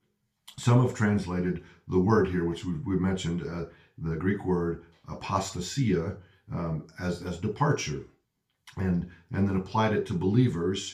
Some have translated the word here, which we've, we mentioned, uh, the Greek word apostasia, um, as, as departure. And, and then applied it to believers,